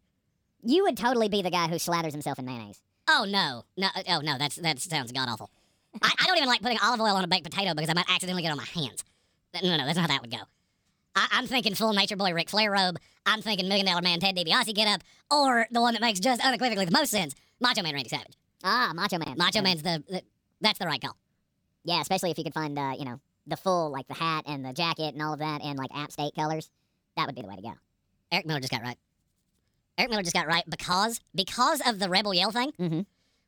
you would totally be the guy who slathers himself in mayonnaise Oh no, no! Oh no, that's that sounds god awful. I, I don't even like putting olive oil on a baked potato because I might accidentally get it on my hands. No, no, no, That's not how that would go. I, I'm thinking full nature boy Ric Flair robe. I'm thinking million dollar man Ted DiBiase get up, or the one that makes just unequivocally the most sense, Macho Man Randy Savage. Ah, Macho Man. Macho yeah. Man's the, the. That's the right call. Yeah, especially if you could find, uh, you know, the full like the hat and the jacket and all of that and, like App State colors, that would be the way to go. Eric Miller just got right. Eric Miller just got right because because of the Rebel Yell thing, mm-hmm.